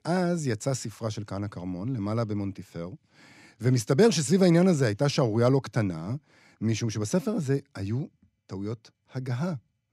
יצא ספרה של כהנא כרמון, למעלה במונטיפר, ומסתבר שסביב העניין הזה הייתה שערורייה לא קטנה, משום שבספר הזה היו טעויות הגהה,